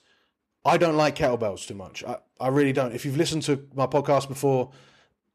I don't like kettlebells too much. I, I really don't. If you've listened to my podcast before,